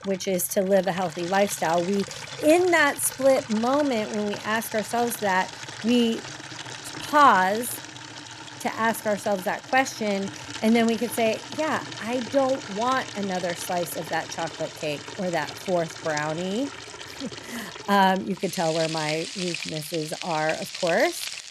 which is to live a healthy lifestyle. We, in that split moment, when we ask ourselves that, we pause. To ask ourselves that question, and then we could say, "Yeah, I don't want another slice of that chocolate cake or that fourth brownie." um, you could tell where my weaknesses are, of course.